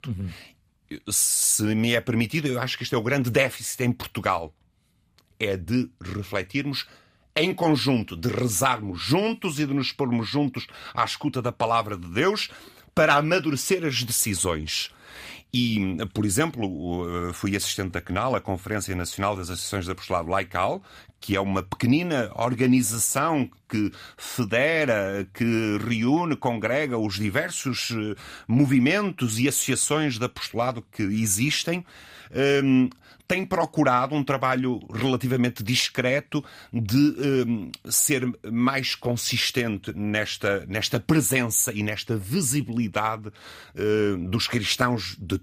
uhum. se me é permitido. Eu acho que este é o grande déficit em Portugal: é de refletirmos em conjunto, de rezarmos juntos e de nos pormos juntos à escuta da palavra de Deus para amadurecer as decisões. E, por exemplo, fui assistente da CNAL a Conferência Nacional das Associações de Apostolado Laical, que é uma pequenina organização que federa, que reúne, congrega os diversos movimentos e associações de apostolado que existem. Hum, tem procurado um trabalho relativamente discreto de eh, ser mais consistente nesta, nesta presença e nesta visibilidade eh, dos cristãos, de